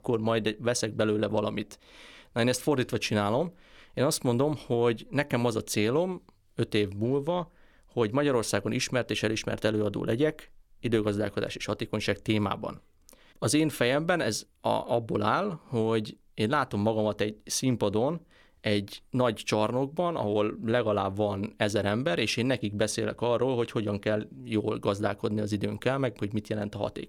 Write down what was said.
majd veszek belőle valamit. Na én ezt fordítva csinálom. Én azt mondom, hogy nekem az a célom, öt év múlva, hogy Magyarországon ismert és elismert előadó legyek, időgazdálkodás és hatékonyság témában. Az én fejemben ez abból áll, hogy én látom magamat egy színpadon, egy nagy csarnokban, ahol legalább van ezer ember, és én nekik beszélek arról, hogy hogyan kell jól gazdálkodni az időnkkel, meg hogy mit jelent a